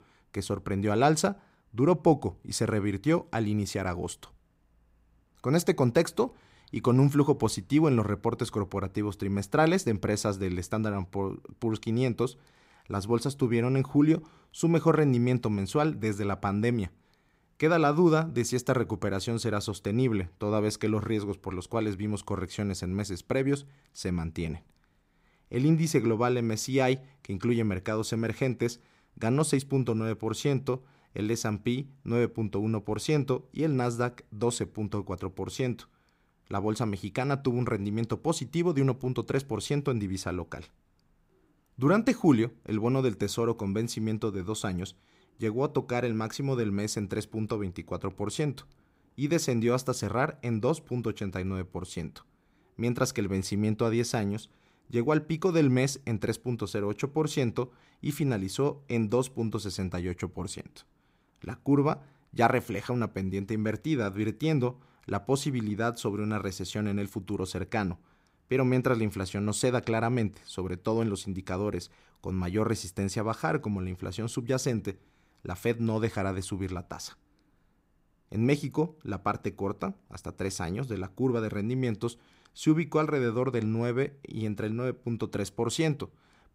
que sorprendió al alza, duró poco y se revirtió al iniciar agosto. Con este contexto, y con un flujo positivo en los reportes corporativos trimestrales de empresas del Standard Poor's 500, las bolsas tuvieron en julio su mejor rendimiento mensual desde la pandemia. Queda la duda de si esta recuperación será sostenible, toda vez que los riesgos por los cuales vimos correcciones en meses previos se mantienen. El índice global MCI, que incluye mercados emergentes, ganó 6,9%, el SP 9,1% y el Nasdaq 12,4%. La bolsa mexicana tuvo un rendimiento positivo de 1.3% en divisa local. Durante julio, el bono del tesoro con vencimiento de 2 años llegó a tocar el máximo del mes en 3.24% y descendió hasta cerrar en 2.89%, mientras que el vencimiento a 10 años llegó al pico del mes en 3.08% y finalizó en 2.68%. La curva ya refleja una pendiente invertida, advirtiendo la posibilidad sobre una recesión en el futuro cercano, pero mientras la inflación no ceda claramente, sobre todo en los indicadores con mayor resistencia a bajar, como la inflación subyacente, la Fed no dejará de subir la tasa. En México, la parte corta, hasta tres años, de la curva de rendimientos se ubicó alrededor del 9 y entre el